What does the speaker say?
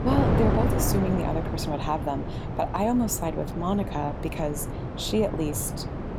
Well, they're both assuming the other person would have them. But I almost side with Monica because she at least